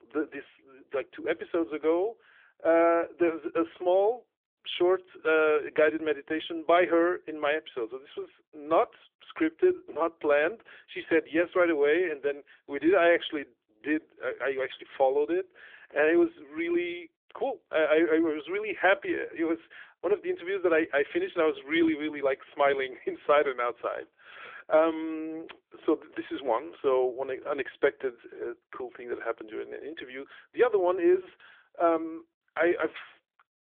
the, this, like two episodes ago, uh, there's a small, short uh, guided meditation by her in my episode. So this was not scripted, not planned. She said yes right away, and then we did. I actually did. I, I actually followed it, and it was really cool I, I was really happy it was one of the interviews that I, I finished and i was really really like smiling inside and outside um so this is one so one unexpected uh, cool thing that happened during the interview the other one is um I, i've